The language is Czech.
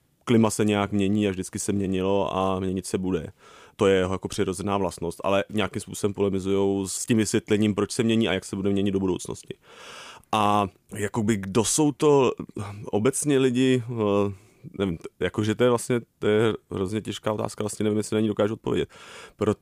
klima se nějak mění a vždycky se měnilo a měnit se bude. To je jeho jako přirozená vlastnost, ale nějakým způsobem polemizují s tím vysvětlením, proč se mění a jak se bude měnit do budoucnosti. A jakoby kdo jsou to obecně lidi. Uh, nevím, t- jakože to je vlastně, to je hrozně těžká otázka, vlastně nevím, jestli na ní dokážu odpovědět,